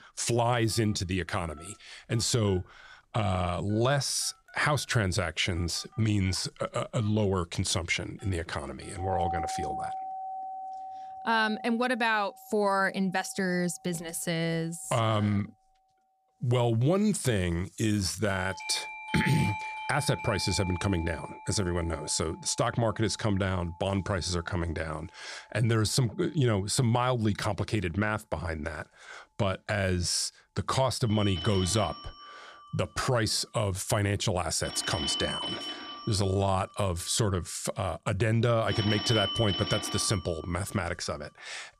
flies into the economy. And so, uh, less. House transactions means a, a lower consumption in the economy, and we're all going to feel that um, And what about for investors, businesses? Um, well, one thing is that asset prices have been coming down as everyone knows. So the stock market has come down, bond prices are coming down. and there's some you know some mildly complicated math behind that. but as the cost of money goes up, the price of financial assets comes down. There's a lot of sort of uh, addenda I could make to that point, but that's the simple mathematics of it.